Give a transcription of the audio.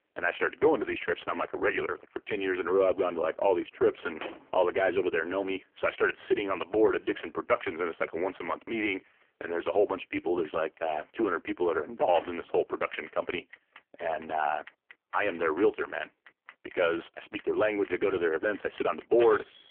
And I started going to these trips, and I'm like a regular. Like for 10 years in a row, I've gone to like all these trips, and all the guys over there know me so i started sitting on the board at dixon productions and it's like a once a month meeting and there's a whole bunch of people there's like uh, 200 people that are involved in this whole production company and uh, i am their realtor man because i speak their language i go to their events i sit on the board